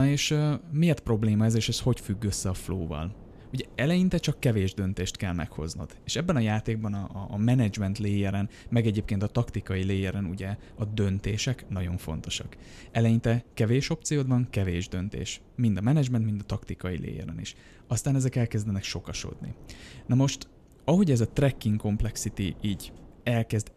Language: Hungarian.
és miért probléma ez, és ez hogy függ össze a flow-val? Ugye eleinte csak kevés döntést kell meghoznod, és ebben a játékban a, a management léjeren, meg egyébként a taktikai léjeren ugye a döntések nagyon fontosak. Eleinte kevés opciód van, kevés döntés. Mind a management, mind a taktikai léjeren is. Aztán ezek elkezdenek sokasodni. Na most, ahogy ez a tracking complexity így elkezd